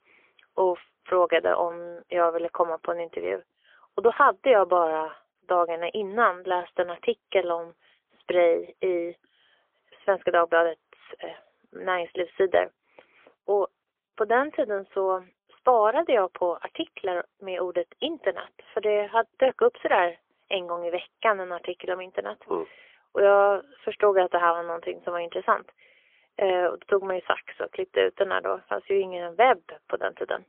och frågade om jag ville komma på en intervju. Och då hade jag bara dagarna innan läst en artikel om Spray i Svenska Dagbladets näringslivssidor. Och på den tiden så sparade jag på artiklar med ordet internet. För det hade dök upp sådär en gång i veckan en artikel om internet. Mm. Och jag förstod att det här var någonting som var intressant. Eh, och Då tog man ju sax och klippte ut den här då. Det fanns ju ingen webb på den tiden.